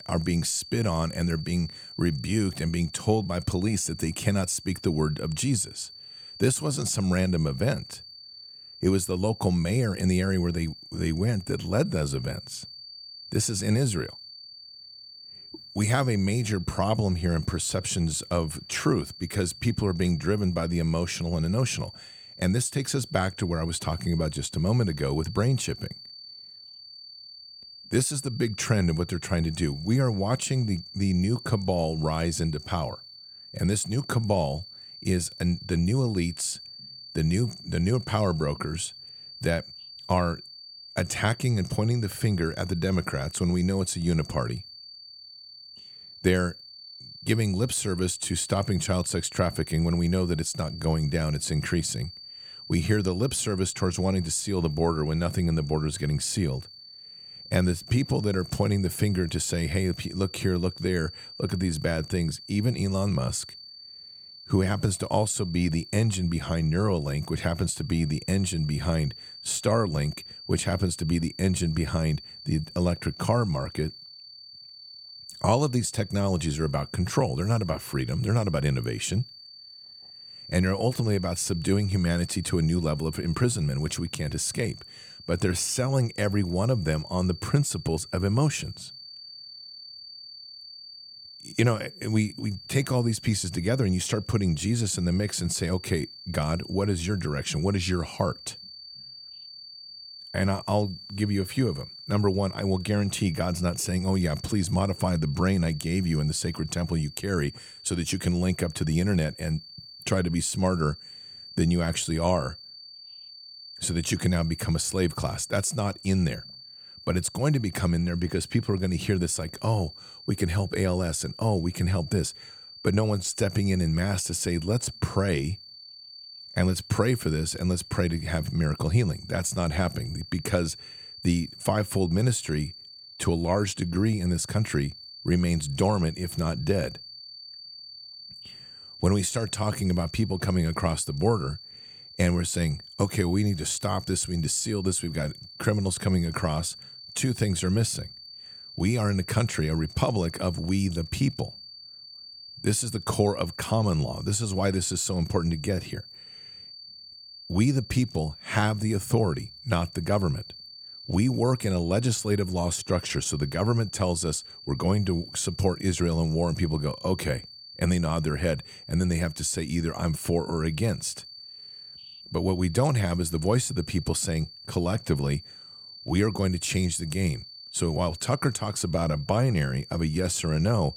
are being spit on and they're being rebuked and being told by police that they cannot speak the word of Jesus. This wasn't some random event. It was the local mayor in the area where they, they went that led those events. This is in Israel. We have a major problem here in perceptions of truth because people are being driven by the emotional and emotional. and this takes us back to where I was talking about just a moment ago with brain shipping. This is the big trend of what they're trying to do. We are watching the, the new cabal rise into power, and this new cabal is an, the new elites, the new the new power brokers that are attacking and pointing the finger at the Democrats when we know it's a uniparty they're giving lip service to stopping child sex trafficking when we know that it's not going down it's increasing we hear the lip service towards wanting to seal the border when nothing in the border is getting sealed and the people that are pointing the finger to say hey look here look there look at these bad things even elon musk who happens to also be the engine behind neuralink which happens to be the engine behind starlink which happens to be the engine behind the electric car market all of these technologies are about control. They're not about freedom. They're not about innovation. And they're ultimately about subduing humanity to a new level of imprisonment, which we can't escape. But they're selling every one of them on the principles of emotions. You know, we, we take all these pieces together and you start putting Jesus in the mix and say, okay, God, what is your direction? What is your heart? And I'll give you a few of them. Number one, I will guarantee God's not saying, "Oh yeah, please modify the brain I gave you in the sacred temple you carry, so that you can link up to the internet and try to be smarter than you actually are, so that you can now become a slave class." That's not in there, but it's going to become in there because people are going to hear this like, "Oh, we can help ALS and oh, we can help this," but no one's stepping in in mass to say, "Let's pray and let's pray for this and let's pray to have miracle healing." That's not happening because. The fivefold ministry to a large degree in this country remains dormant, if not dead. When we start talking about people coming across the border and we're saying, okay, we need to stop this, we need to seal this, we've got criminals coming across, two things are missing. We are in a country, a republic of we the people. This is the core of common law. This is why this is so important to get here. We the people have the authority, not the government. We work in a legislative law structure. So the government tells us we're going to support Israel in war, and people go, okay. And they nod their head. And then they have to say either I'm for or against. But what we don't have is the voice of the people saying collectively, we are going to change the game. So while Tucker talks about a binary of a yes or a no,